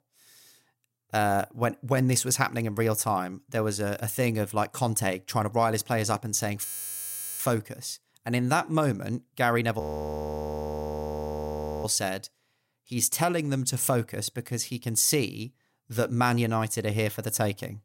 when this was happening in real time, there was a, a thing of like Conte trying to rile his players up and saying focus. And in that moment, Gary Neville said he's telling them to focus because he can see that Man United are here for the taking.